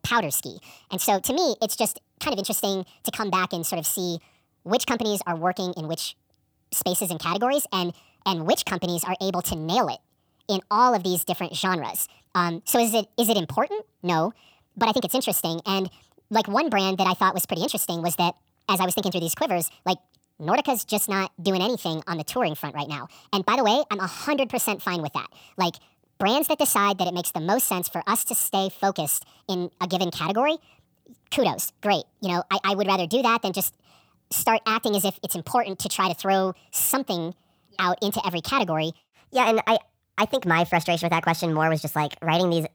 powder ski. And so to me, it's just kind of interesting to come back and sort of see which companies are working in which spaces and categories and, and which companies are able to nail it in all of these different genres. Um, so is it, is it important? no. but i think it's interesting. and like one brand that i thought was pretty interesting was that as i was thinking through these quivers, like nordica's just not doing anything on the touring front right now. and by the way, i'm 100% fine with that. like, brands that decide that it makes the most sense for us to stay focused in a given category, kudos. great. You know, I, I would rather do that than just start acting as if it's important to try to throw something yeah. out into every category. Yeah, and I I think my frustration with that question more was just like writing these